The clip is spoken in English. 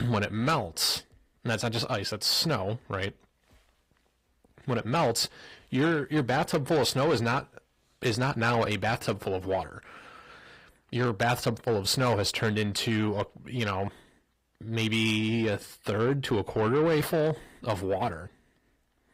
when it melts, and that's not just ice, that's snow, right? When it melts, your your bathtub full of snow is not is not now a bathtub full of water. Your bathtub full of snow has turned into a you know maybe a third to a quarter way full of water,